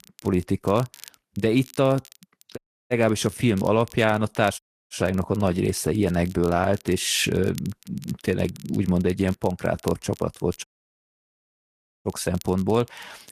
de itt a Legalábbis a film alapján a társaságnak a nagy része ilyenekből állt, és tényleg úgymond egy ilyen pankrátor csapat volt sok szempontból,